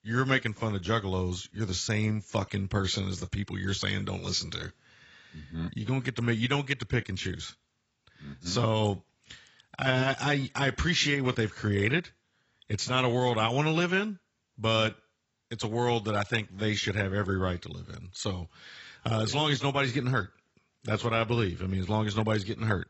You're making fun of juggalos. You're the same fucking person as the people you're saying. Don't listen to mm-hmm. you. Don't get to make. You don't get to pick and choose. Mm-hmm. So I, I, I appreciate what they've created. It's not a world I want to live in, but it's a world that I think they should have every right to live in. So, uh, yeah. as long as nobody's getting hurt, that's what I believe. I mean, as long as nobody's getting hurt,